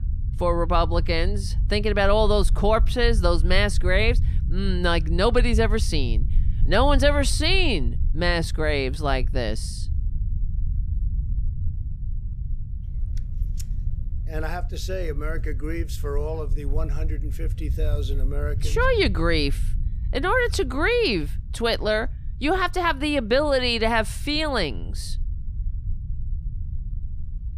for Republicans. Thinking about all those corpses, those mass graves, mm, like nobody's ever seen, no one's ever seen mass graves like this. And I have to say, America grieves for all of the 150,000 Americans. Sure, you grief. In order to grieve, Twitler, you have to have the ability to have feelings.